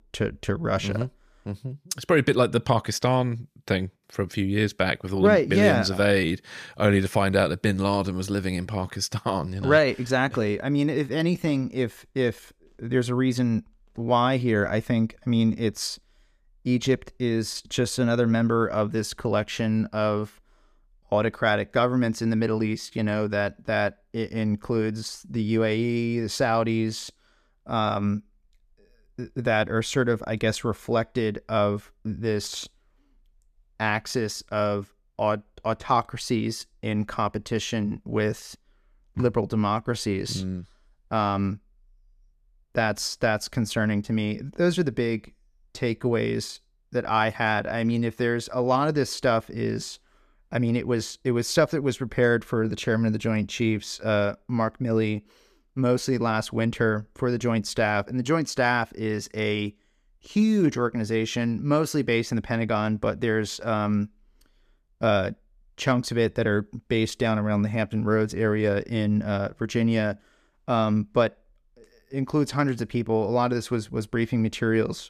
to to Russia? Mm-hmm. Mm-hmm. It's probably a bit like the Pakistan thing from a few years back with all right, the billions yeah. of aid, only to find out that Bin Laden was living in Pakistan. You know? Right, exactly. I mean, if anything, if if there's a reason why here, I think. I mean, it's. Egypt is just another member of this collection of autocratic governments in the Middle East. You know that that includes the UAE, the Saudis, um, that are sort of, I guess, reflected of this axis of aut- autocracies in competition with liberal democracies. Mm. Um, that's that's concerning to me. Those are the big. Takeaways that I had. I mean, if there's a lot of this stuff is, I mean, it was it was stuff that was prepared for the Chairman of the Joint Chiefs, uh, Mark Milley, mostly last winter for the Joint Staff, and the Joint Staff is a huge organization, mostly based in the Pentagon, but there's um, uh, chunks of it that are based down around the Hampton Roads area in uh, Virginia, um, but includes hundreds of people. A lot of this was was briefing materials